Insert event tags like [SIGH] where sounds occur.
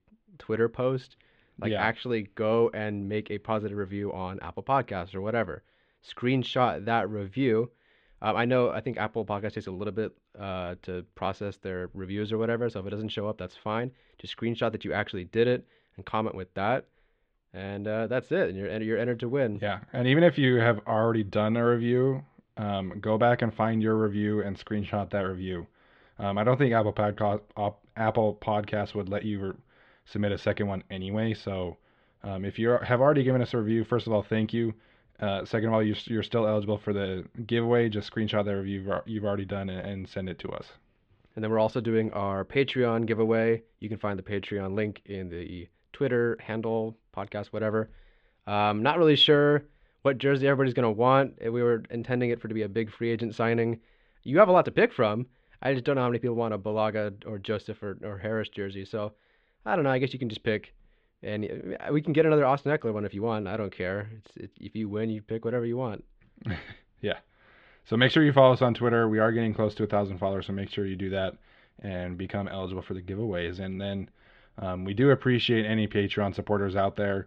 twitter post like yeah. actually go and make a positive review on Apple Podcasts or whatever. Screenshot that review. Um, I know I think Apple Podcast takes a little bit uh, to process their reviews or whatever. So if it doesn't show up, that's fine. Just screenshot that you actually did it and comment with that, and uh, that's it. And you're you're entered to win. Yeah, and even if you have already done a review, um, go back and find your review and screenshot that review. Um, I don't think Apple Podca- uh, Apple Podcasts would let you. Re- Submit a second one anyway. So, um, if you have already given us a review, first of all, thank you. Uh, second of all, you're, you're still eligible for the giveaway. Just screenshot the review you've already done and send it to us. And then we're also doing our Patreon giveaway. You can find the Patreon link in the Twitter handle, podcast, whatever. Um, not really sure what jersey everybody's going to want. We were intending it for it to be a big free agent signing. You have a lot to pick from. I just don't know how many people want a Balaga or Joseph or, or Harris jersey. So. I don't know. I guess you can just pick, and we can get another Austin Eckler one if you want. I don't care. It's, it's If you win, you pick whatever you want. [LAUGHS] yeah. So make sure you follow us on Twitter. We are getting close to a thousand followers, so make sure you do that and become eligible for the giveaways. And then um, we do appreciate any Patreon supporters out there.